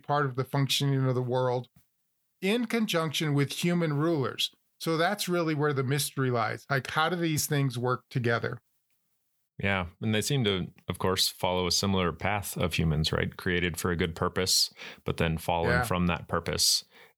part of the functioning of the world. In conjunction with human rulers. So that's really where the mystery lies. Like, how do these things work together? Yeah. And they seem to, of course, follow a similar path of humans, right? Created for a good purpose, but then fallen yeah. from that purpose.